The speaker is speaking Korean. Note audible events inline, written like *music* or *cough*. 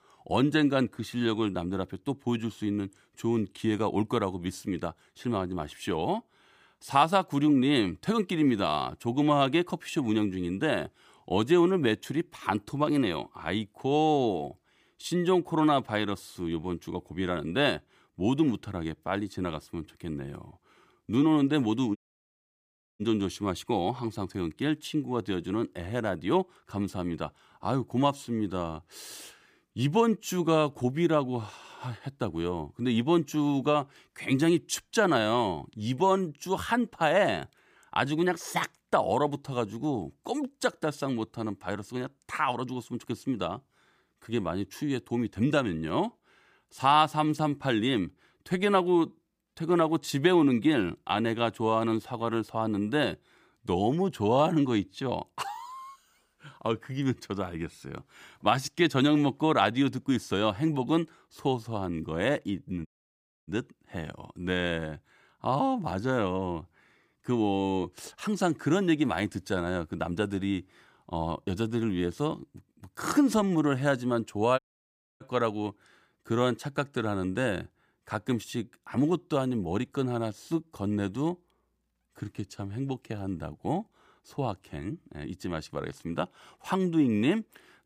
언젠간 그 실력을 남들 앞에 또 보여줄 수 있는 좋은 기회가 올 거라고 믿습니다. 실망하지 마십시오. 4496님, 퇴근길입니다. 조그마하게 커피숍 운영 중인데 어제 오늘 매출이 반토막이네요. 아이코. 신종 코로나 바이러스 이번 주가 고비라는데 모두 무탈하게 빨리 지나갔으면 좋겠네요. 눈 오는데 모두 운전 조심하시고 항상 퇴근길 친구가 되어주는 에헤 라디오 감사합니다. 아유 고맙습니다. 이번 주가 고비라고 하... 했다고요. 근데 이번 주가 굉장히 춥잖아요. 이번 주 한파에 아주 그냥 싹다 얼어붙어 가지고 꼼짝달싹 못하는 바이러스 그냥 다 얼어 죽었으면 좋겠습니다. 그게 많이 추위에 도움이 된다면요. 4338님. 퇴근하고, 퇴근하고 집에 오는 길 아내가 좋아하는 사과를 사왔는데 너무 좋아하는 거 있죠? *laughs* 아, 그 기분 저도 알겠어요. 맛있게 저녁 먹고 라디오 듣고 있어요. 행복은 소소한 거에 있는 듯 해요. 네. 아, 맞아요. 그 뭐, 항상 그런 얘기 많이 듣잖아요. 그 남자들이, 어, 여자들을 위해서 큰 선물을 해야지만 좋아할 거라고 그런 착각들을 하는데 가끔씩 아무것도 아닌 머리끈 하나 쓱 건네도 그렇게 참 행복해 한다고 소확행, 네, 잊지 마시기 바라겠습니다. 황두익님,